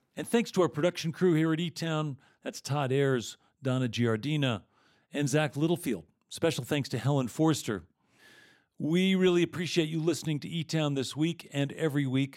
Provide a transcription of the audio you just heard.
and thanks to our production crew here at E That's Todd Ayers, Donna Giardina, and Zach Littlefield. Special thanks to Helen Forster. We really appreciate you listening to E this week and every week.